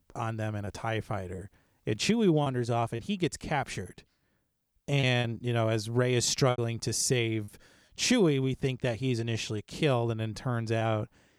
on them in a Tie Fighter. And chewy wanders off, and he gets captured. And, you know, as Ray is struggling to save Chewie, we think that he's initially killed and then turns out